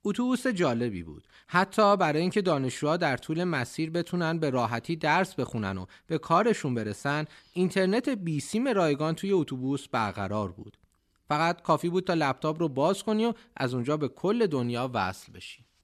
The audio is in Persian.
اتوبوس جالبی بود حتی برای اینکه دانشجوها در طول مسیر بتونن به راحتی درس بخونن و به کارشون برسن اینترنت بی سیم رایگان توی اتوبوس برقرار بود فقط کافی بود تا لپتاپ رو باز کنی و از اونجا به کل دنیا وصل بشیم.